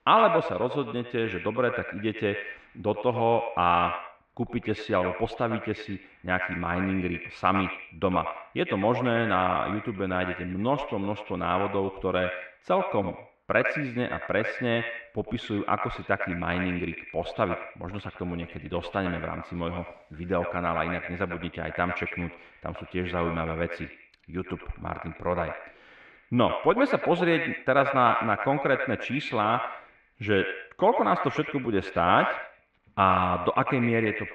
Alebo sa rozhodnete, že dobre, tak idete do toho a kúpite si alebo postavíte si nejaký mining rig sami doma. Je to možné, na YouTube nájdete množstvo, množstvo návodov, ktoré celkom precízne a presne popisujú, ako si taký mining rig postaviť. Možno sa k tomu niekedy dostaneme v rámci môjho videokanála, inak nezabudnite aj tam čeknúť, tam sú tiež zaujímavé veci. YouTube Martin Prodaj. No, poďme sa pozrieť teraz na, na konkrétne čísla, že koľko nás to všetko bude stáť a do akej miery je to